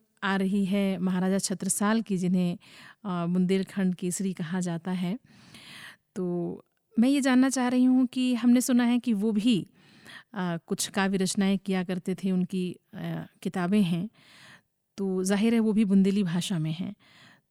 आ रही है महाराजा छत्रसाल की जिन्हें बुंदेलखंड केसरी कहा जाता है तो मैं ये जानना चाह रही हूँ कि हमने सुना है कि वो भी आ, कुछ काव्य रचनाएं किया करते थे उनकी किताबें हैं तो जाहिर है वो भी बुंदेली भाषा में हैं